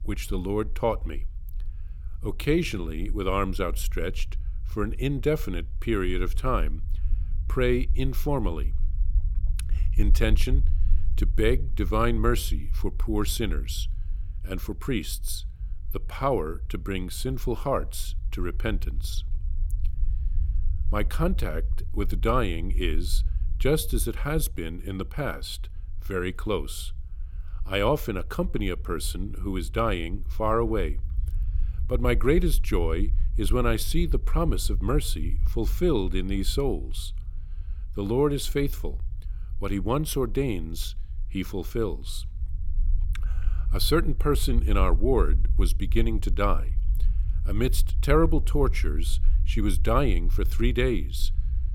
which the Lord taught me. Occasionally, with arms outstretched, for an indefinite period of time pray informally intention to beg divine mercy for poor sinners and for priests the power to bring sinful hearts to repentance my contact with the dying is just as it has been in the past very close i often accompany a person who is dying far away but my greatest joy is when I see the promise of mercy fulfilled in these souls. The Lord is faithful. What He once ordains, He fulfills. A certain person in our ward was beginning to die. Amidst terrible tortures, she was dying for three days,